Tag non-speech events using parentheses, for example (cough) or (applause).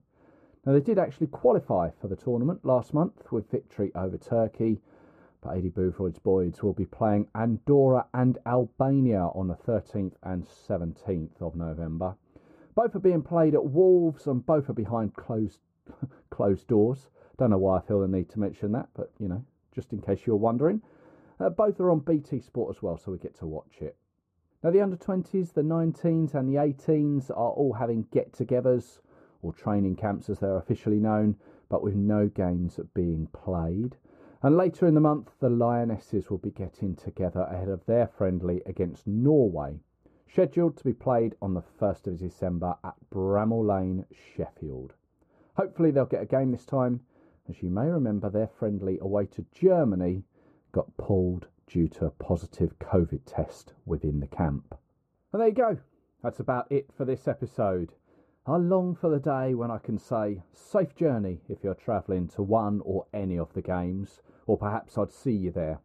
Now, they did actually qualify for the tournament last month with victory over Turkey. But Eddie Bouvroids boys will be playing Andorra and Albania on the 13th and 17th of November. Both are being played at Wolves and both are behind closed, (laughs) closed doors. Don't know why I feel the need to mention that, but you know, just in case you're wondering. Uh, both are on BT Sport as well, so we get to watch it. Now the under 20s, the 19s and the 18s are all having get-togethers or training camps as they are officially known, but with no games being played. And later in the month the Lionesses will be getting together ahead of their friendly against Norway, scheduled to be played on the 1st of December at Bramall Lane, Sheffield. Hopefully they'll get a game this time, as you may remember their friendly away to Germany got pulled due to a positive COVID test within the camp. And there you go. That's about it for this episode. I long for the day when I can say, safe journey if you're travelling to one or any of the games. Or perhaps I'd see you there,